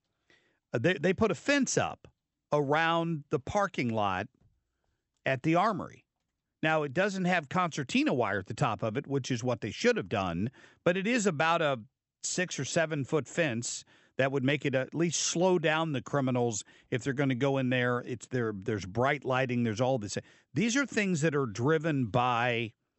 They they put a fence up around the parking lot at the armory. Now it doesn't have concertina wire at the top of it, which is what they should have done, but it is about a six or seven foot fence that would make it at least slow down the criminals. If they're going to go in there, it's there, there's bright lighting. There's all this. These are things that are driven by